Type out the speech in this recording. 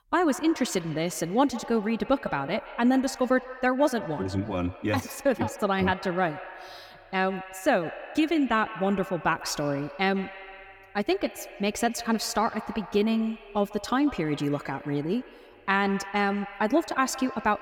I was interested in this and wanted to go read a book about it and then discovered there wasn't one. Wasn't one, yes. so that's exactly. what I had to write. Um, so given that wonderful backstory, um, I think it makes sense to kind of start at the beginning of the time period you look at really. And um, I'd love to ask you about